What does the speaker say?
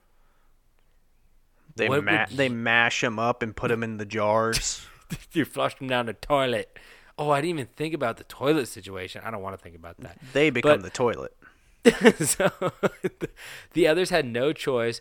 They, ma- you... they mash them up and put them in the jars. you flush them down the toilet. Oh, I didn't even think about the toilet situation. I don't want to think about that. They become but... the toilet. so The others had no choice